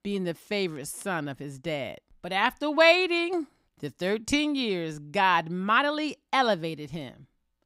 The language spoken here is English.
being the favorite son of his dad but after waiting the thirteen years god mightily elevated him